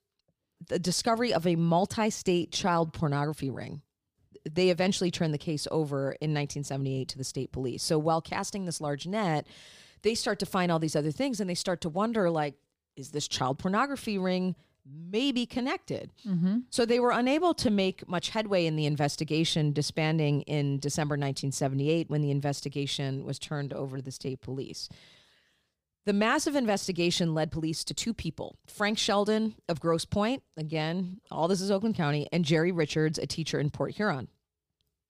the discovery of a multi-state child pornography ring. They eventually turned the case over in 1978 to the state police. So while casting this large net, they start to find all these other things, and they start to wonder, like, "Is this child pornography ring maybe connected?" Mm-hmm. So they were unable to make much headway in the investigation disbanding in December 1978, when the investigation was turned over to the state police. The massive investigation led police to two people: Frank Sheldon of Gross Point again, all this is Oakland County, and Jerry Richards, a teacher in Port Huron.